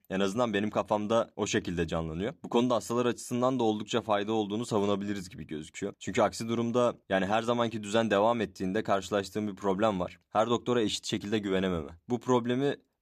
En azından benim kafamda o şekilde canlanıyor. Bu konuda hastalar açısından da oldukça fayda olduğunu savunabiliriz gibi gözüküyor. Çünkü aksi durumda yani her zamanki düzen devam ettiğinde karşılaştığım bir problem var. Her doktora eşit şekilde güvenememe. Bu problemi